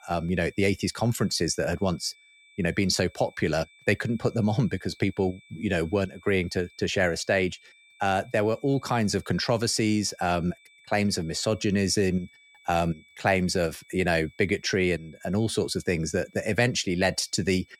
Um, you know, the atheist conferences that had once, you know, been so popular, they couldn't put them on because people, you know, weren't agreeing to, to share a stage. Uh, there were all kinds of controversies, um, claims of misogynism, um, claims of, you know, bigotry and, and all sorts of things that, that eventually led to the,